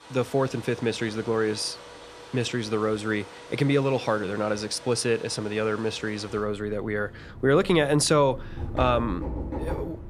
the fourth and fifth mysteries the glorious mysteries of the rosary it can be a little harder they're not as explicit as some of the other mysteries of the rosary that we are we are looking at and so um,